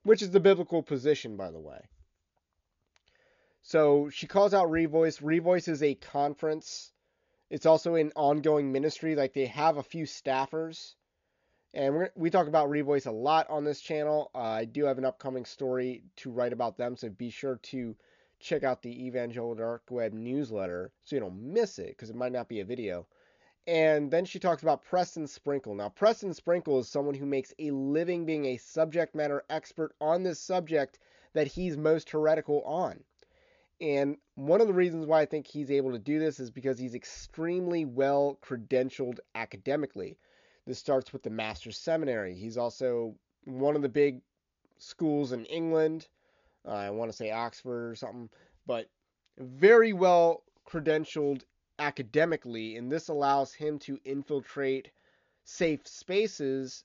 which is the biblical position by the way so she calls out revoice revoice is a conference it's also an ongoing ministry like they have a few staffers and we're, we talk about revoice a lot on this channel uh, i do have an upcoming story to write about them so be sure to Check out the Evangelical Dark Web newsletter so you don't miss it because it might not be a video. And then she talks about Preston Sprinkle. Now, Preston Sprinkle is someone who makes a living being a subject matter expert on this subject that he's most heretical on. And one of the reasons why I think he's able to do this is because he's extremely well credentialed academically. This starts with the Master's Seminary, he's also one of the big schools in England. Uh, I want to say Oxford or something, but very well credentialed academically. And this allows him to infiltrate safe spaces